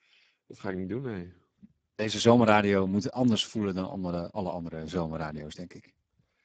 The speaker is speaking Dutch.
Dat ga ik niet doen, nee. Deze zomerradio moet anders voelen dan andere, alle andere zomerradio's, denk ik.